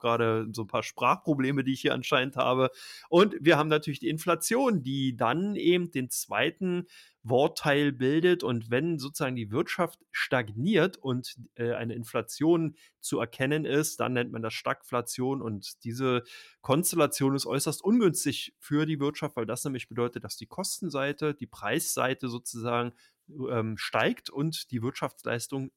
gerade so ein paar Sprachprobleme, die ich hier anscheinend habe. Und wir haben natürlich die Inflation, die dann eben den zweiten. Wortteil bildet und wenn sozusagen die Wirtschaft stagniert und äh, eine Inflation zu erkennen ist, dann nennt man das Stagflation und diese Konstellation ist äußerst ungünstig für die Wirtschaft, weil das nämlich bedeutet, dass die Kostenseite, die Preisseite sozusagen steigt und die Wirtschaftsleistung